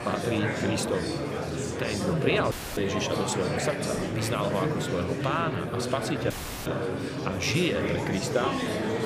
patrí Kristovi. Ten, kto prijal Ježiša do svojho srdca, vyznal ho ako svojho pána a spasiteľa a žije pre Krista,